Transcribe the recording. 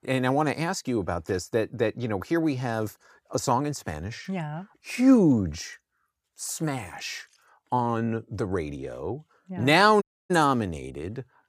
and i want to ask you about this that that you know here we have a song in spanish yeah huge smash on the radio yeah. now nominated